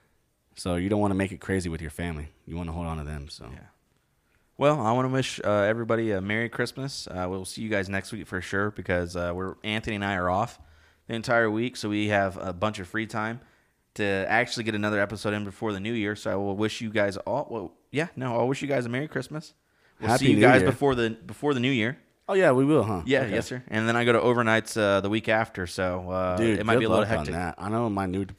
so you don't want to make it crazy with your family. You want to hold on to them. So yeah. Well, I want to wish uh, everybody a merry Christmas. Uh, we'll see you guys next week for sure because uh, we're Anthony and I are off entire week so we have a bunch of free time to actually get another episode in before the new year so I will wish you guys all well yeah no I will wish you guys a merry christmas we'll Happy see you new guys year. before the before the new year oh yeah we will huh yeah okay. yes sir and then I go to overnights uh, the week after so uh, Dude, it might be a little hectic on that. I know in my new